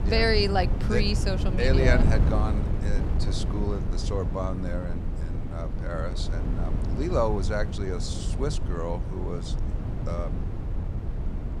very like pre-social Alien media. Alien had gone uh, to school at the sorbonne there in in uh, paris, and um, lilo was actually a swiss girl who was, um